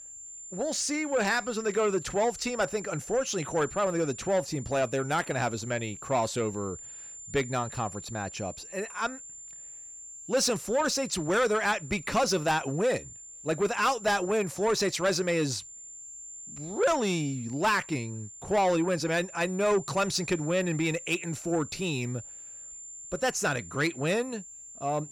We'll see what happens when they go to the 12 team. I think, unfortunately, Corey, probably when they go to the 12 team playoff, they're not going to have as many crossover, big non conference matchups. And I'm, listen, Florida State's where they're at because of that win. Like, without that win, Florida State's resume is really lacking quality wins. I mean, I I know Clemson could win and be an eight and four team, but that's not a great win.